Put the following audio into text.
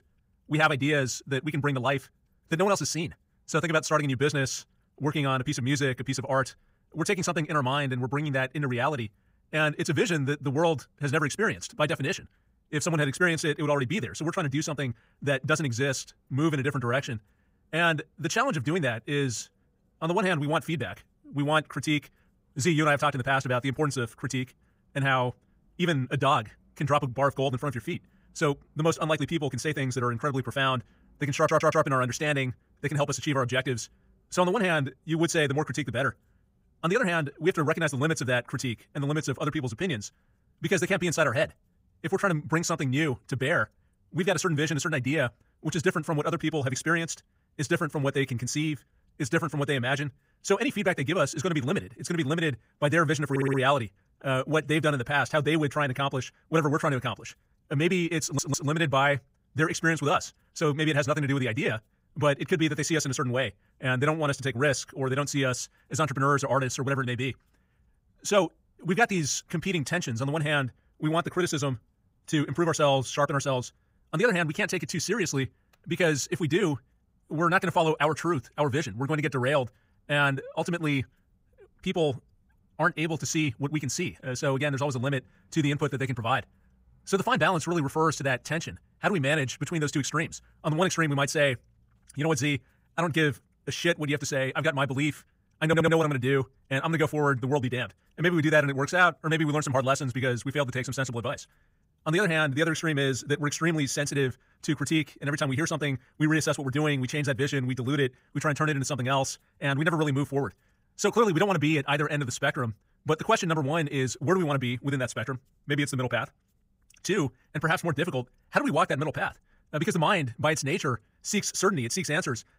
We have ideas that we can bring to life that no one else has seen. So think about starting a new business, working on a piece of music, a piece of art. We're taking something in our mind and we're bringing that into reality. And it's a vision that the world has never experienced by definition. If someone had experienced it, it would already be there. So we're trying to do something that doesn't exist, move in a different direction. And the challenge of doing that is on the one hand, we want feedback, we want critique. Z, you and I have talked in the past about the importance of critique. And how even a dog can drop a bar of gold in front of your feet. So, the most unlikely people can say things that are incredibly profound. They can sharpen our understanding. They can help us achieve our objectives. So, on the one hand, you would say the more critique, the better. On the other hand, we have to recognize the limits of that critique and the limits of other people's opinions because they can't be inside our head. If we're trying to bring something new to bear, we've got a certain vision, a certain idea, which is different from what other people have experienced, it's different from what they can conceive, it's different from what they imagine. So, any feedback they give us is going to be limited. It's going to be limited by their vision of reality, uh, what they've done in the past, how they would try and accomplish whatever we're trying to accomplish. Uh, maybe it's limited by their experience with us. So maybe it has nothing to do with the idea but it could be that they see us in a certain way and they don't want us to take risk or they don't see us as entrepreneurs or artists or whatever it may be. So we've got these competing tensions on the one hand we want the criticism to improve ourselves sharpen ourselves on the other hand we can't take it too seriously because if we do we're not going to follow our truth, our vision. We're going to get derailed. And ultimately, people aren't able to see what we can see. Uh, so, again, there's always a limit to the input that they can provide. So, the fine balance really refers to that tension. How do we manage between those two extremes? On the one extreme, we might say, you know what, Z, I don't give a shit what you have to say, I've got my belief. I know what I'm going to do and I'm going to go forward, the world be damned. And maybe we do that and it works out, or maybe we learn some hard lessons because we failed to take some sensible advice. On the other hand, the other extreme is that we're extremely sensitive to critique. And every time we hear something, we reassess what we're doing, we change that vision, we dilute it, we try and turn it into something else, and we never really move forward. So clearly, we don't want to be at either end of the spectrum. But the question number one is, where do we want to be within that spectrum? Maybe it's the middle path. Two, and perhaps more difficult, how do we walk that middle path? Uh, because the mind, by its nature, seeks certainty, it seeks answers.